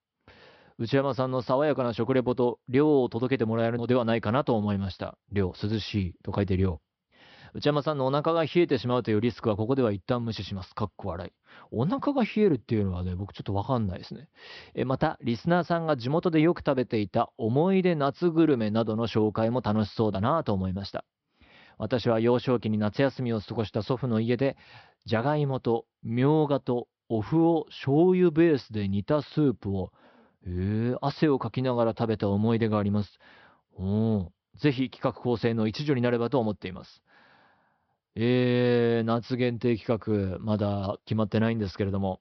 山さんの爽やかな食レポと、量を届けてもらえるのではないかなと思いました。量、涼しいと書いて量。涼うちゃまさんのお腹が冷えてしまうというリスクはここでは一旦無視します。カッコ笑い。お腹が冷えるっていうのはね、僕ちょっとわかんないですね。え、また、リスナーさんが地元でよく食べていた思い出夏グルメなどの紹介も楽しそうだなと思いました。私は幼少期に夏休みを過ごした祖父の家で、じゃがいもと、みょうがと、お麩を醤油ベースで煮たスープを、えー、汗をかきながら食べた思い出があります。うん。ぜひ企画構成の一助になればと思っています。ええー、夏限定企画、まだ決まってないんですけれども